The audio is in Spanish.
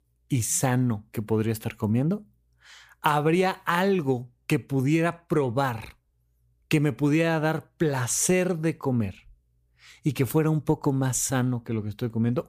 y sano que podría estar comiendo? ¿Habría algo que pudiera probar, que me pudiera dar placer de comer y que fuera un poco más sano que lo que estoy comiendo?